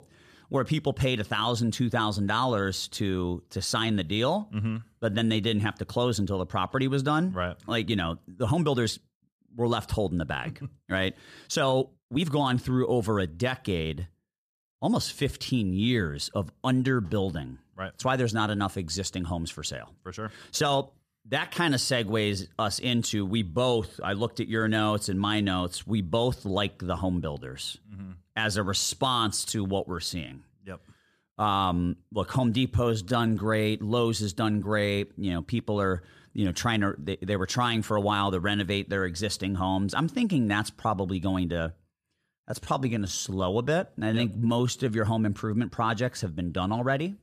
Where people paid a thousand, two thousand dollars to to sign the deal, mm-hmm. but then they didn't have to close until the property was done. Right. Like, you know, the home builders were left holding the bag. right. So we've gone through over a decade, almost fifteen years of underbuilding. Right. That's why there's not enough existing homes for sale. For sure. So that kind of segues us into. We both. I looked at your notes and my notes. We both like the home builders mm-hmm. as a response to what we're seeing. Yep. Um, Look, Home Depot's done great. Lowe's has done great. You know, people are. You know, trying to. They, they were trying for a while to renovate their existing homes. I'm thinking that's probably going to. That's probably going to slow a bit. I yep. think most of your home improvement projects have been done already.